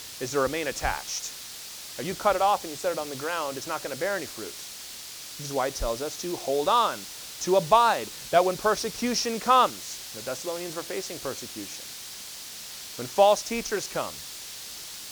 is to remain attached. If you cut it off and you set it on the ground, it's not going to bear any fruit. Which is why it tells us to hold on, to abide. That when persecution comes, the Thessalonians were facing persecution. When false teachers come,